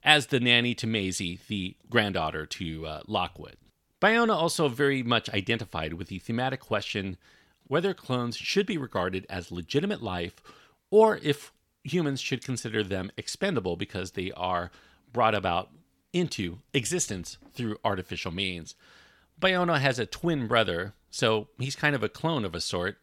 as the nanny to Maisie, the granddaughter to uh, Lockwood. Biona also very much identified with the thematic question whether clones should be regarded as legitimate life or if humans should consider them expendable because they are brought about. Into existence through artificial means. Bayona has a twin brother, so he's kind of a clone of a sort,